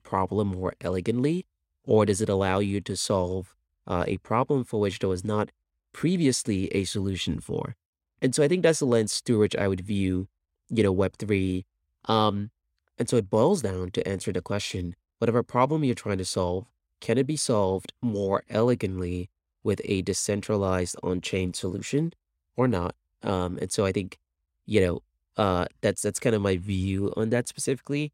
problem more elegantly, or does it allow you to solve uh, a problem for which there was not previously a solution for? And so I think that's the lens through which I would view. You know, Web3. Um, and so it boils down to answer the question whatever problem you're trying to solve, can it be solved more elegantly with a decentralized on chain solution or not? Um, and so I think, you know, uh, that's, that's kind of my view on that specifically.